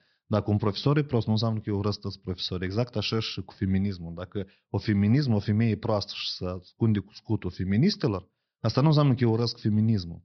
Dacă un profesor e prost, nu înseamnă că eu urăsc toți profesorii. Exact așa și cu feminismul. Dacă o feminism, o femeie e proastă și se ascunde cu scutul feministelor, asta nu înseamnă că eu urăsc feminismul.